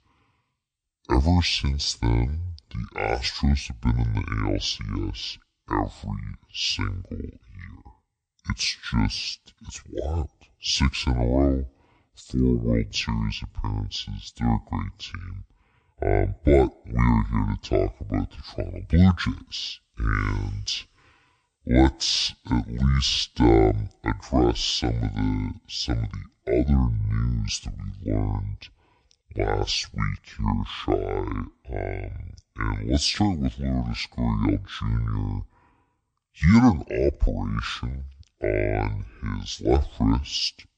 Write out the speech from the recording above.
Ever since then, the Astros have been in the ALCS every single year. It's just it's wild. Six in a row, four World Series appearances. They're a great team, um, but we are here to talk about the Toronto Blue Jays, and let's at least um, address some of the some of the other news that we learned last week here shy um, and let's start with lourdes corial jr he had an operation on his left wrist